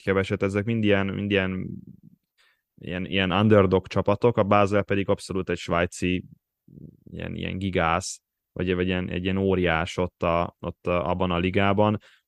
keveset, ezek mind ilyen, mind ilyen, ilyen, ilyen underdog csapatok, a Bázel pedig abszolút egy svájci ilyen, ilyen gigász, vagy egy ilyen egy, egy óriás ott, a, ott abban a ligában,